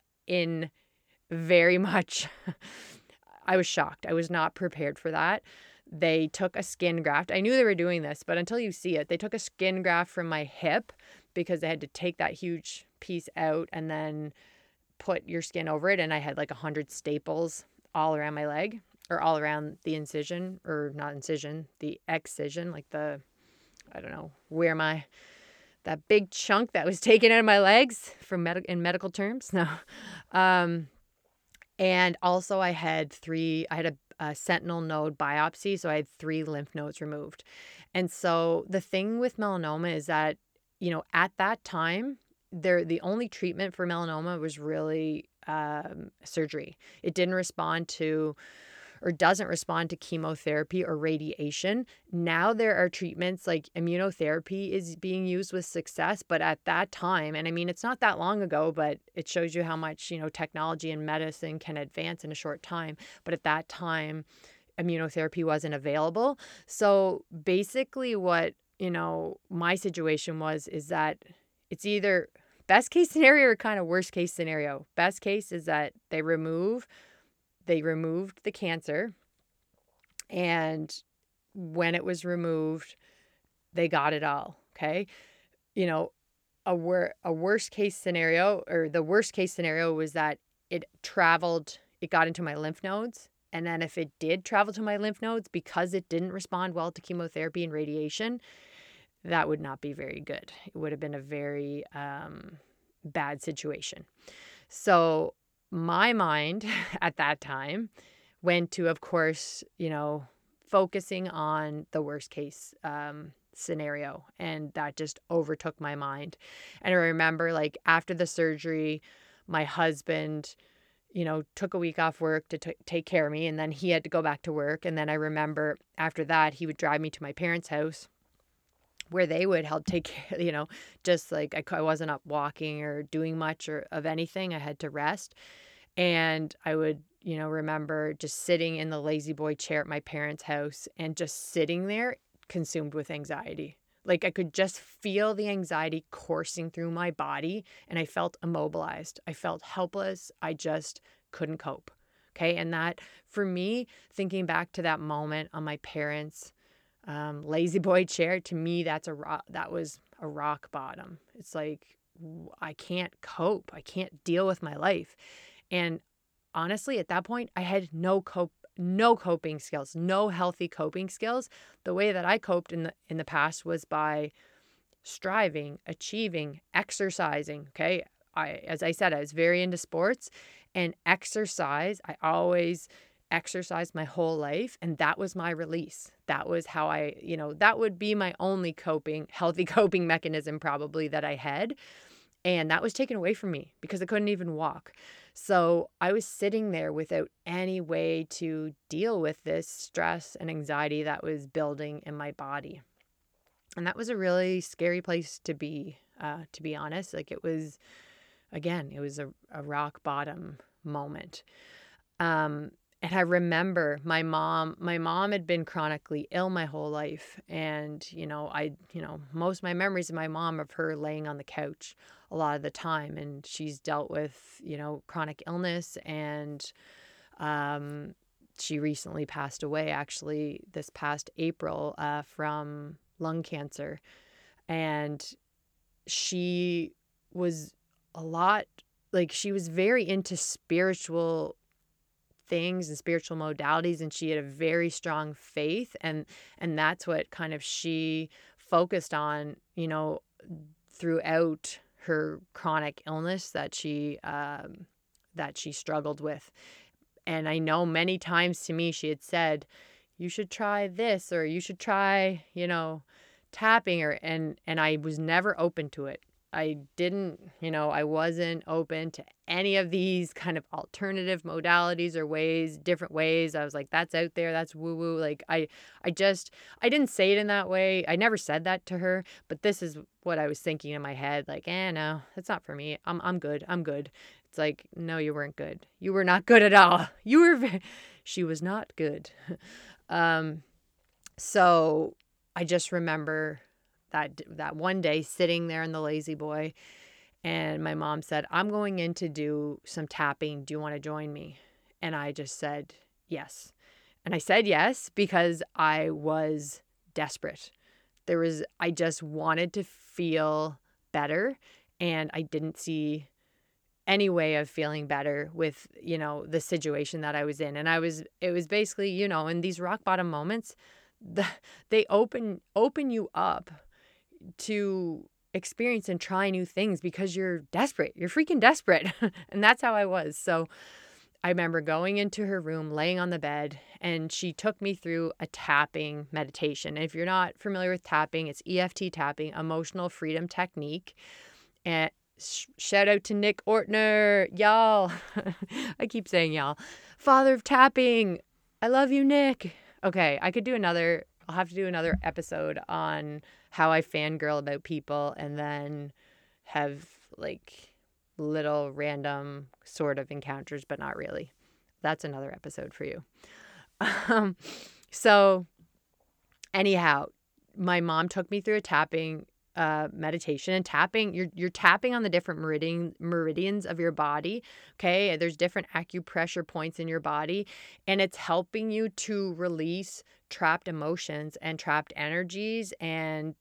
in very much." I was shocked. I was not prepared for that. They took a skin graft. I knew they were doing this, but until you see it, they took a skin graft from my hip because they had to take that huge piece out and then put your skin over it. And I had like a hundred staples all around my leg or all around the incision or not incision, the excision, like the, I don't know where my, that big chunk that was taken out of my legs from med- in medical terms. No, um, and also i had three i had a, a sentinel node biopsy so i had three lymph nodes removed and so the thing with melanoma is that you know at that time there the only treatment for melanoma was really um, surgery it didn't respond to or doesn't respond to chemotherapy or radiation now there are treatments like immunotherapy is being used with success but at that time and i mean it's not that long ago but it shows you how much you know technology and medicine can advance in a short time but at that time immunotherapy wasn't available so basically what you know my situation was is that it's either best case scenario or kind of worst case scenario best case is that they remove they removed the cancer, and when it was removed, they got it all. Okay. You know, a wor- a worst case scenario, or the worst case scenario was that it traveled, it got into my lymph nodes. And then, if it did travel to my lymph nodes because it didn't respond well to chemotherapy and radiation, that would not be very good. It would have been a very um, bad situation. So, my mind at that time went to, of course, you know, focusing on the worst case um, scenario. And that just overtook my mind. And I remember, like, after the surgery, my husband, you know, took a week off work to t- take care of me. And then he had to go back to work. And then I remember after that, he would drive me to my parents' house where they would help take care, you know, just like I wasn't up walking or doing much or of anything, I had to rest. And I would, you know, remember just sitting in the lazy boy chair at my parents' house and just sitting there consumed with anxiety. Like I could just feel the anxiety coursing through my body and I felt immobilized. I felt helpless. I just couldn't cope. Okay? And that for me thinking back to that moment on my parents' Um, lazy boy chair to me that's a rock, that was a rock bottom. It's like I can't cope. I can't deal with my life, and honestly, at that point, I had no cope, no coping skills, no healthy coping skills. The way that I coped in the in the past was by striving, achieving, exercising. Okay, I as I said, I was very into sports and exercise. I always. Exercise my whole life, and that was my release. That was how I, you know, that would be my only coping, healthy coping mechanism, probably that I had. And that was taken away from me because I couldn't even walk. So I was sitting there without any way to deal with this stress and anxiety that was building in my body. And that was a really scary place to be, uh, to be honest. Like it was, again, it was a a rock bottom moment. and I remember my mom. My mom had been chronically ill my whole life, and you know, I, you know, most of my memories of my mom of her laying on the couch a lot of the time, and she's dealt with, you know, chronic illness, and um, she recently passed away actually this past April uh, from lung cancer, and she was a lot like she was very into spiritual things and spiritual modalities and she had a very strong faith and and that's what kind of she focused on, you know, throughout her chronic illness that she um uh, that she struggled with. And I know many times to me she had said, You should try this or you should try, you know, tapping or and and I was never open to it. I didn't, you know, I wasn't open to any of these kind of alternative modalities or ways, different ways. I was like that's out there, that's woo-woo. Like I I just I didn't say it in that way. I never said that to her, but this is what I was thinking in my head like, "Eh, no, that's not for me. I'm I'm good. I'm good." It's like, "No, you weren't good. You were not good at all. You were She was not good." um so I just remember that one day sitting there in the lazy boy and my mom said, "I'm going in to do some tapping. do you want to join me?" And I just said, yes." And I said yes because I was desperate. There was I just wanted to feel better and I didn't see any way of feeling better with, you know, the situation that I was in. And I was it was basically, you know, in these rock bottom moments, the, they open open you up. To experience and try new things because you're desperate. You're freaking desperate. and that's how I was. So I remember going into her room, laying on the bed, and she took me through a tapping meditation. And if you're not familiar with tapping, it's EFT tapping, emotional freedom technique. And sh- shout out to Nick Ortner. Y'all, I keep saying y'all, father of tapping. I love you, Nick. Okay, I could do another. I'll have to do another episode on how I fangirl about people and then have like little random sort of encounters, but not really. That's another episode for you. Um, so, anyhow, my mom took me through a tapping. Uh, meditation and tapping, you're, you're tapping on the different meridian, meridians of your body. Okay. There's different acupressure points in your body, and it's helping you to release trapped emotions and trapped energies. And